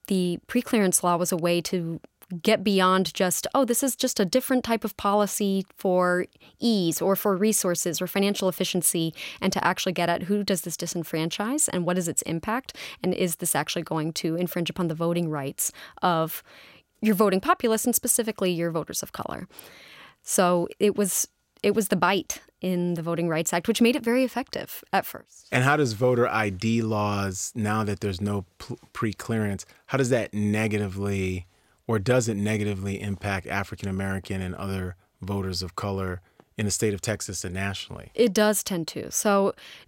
the preclearance law was a way to. Get beyond just oh this is just a different type of policy for ease or for resources or financial efficiency, and to actually get at who does this disenfranchise and what is its impact, and is this actually going to infringe upon the voting rights of your voting populace and specifically your voters of color? So it was it was the bite in the Voting Rights Act which made it very effective at first. And how does voter ID laws now that there's no pre-clearance? How does that negatively? Or does it negatively impact African American and other voters of color in the state of Texas and nationally? It does tend to. So,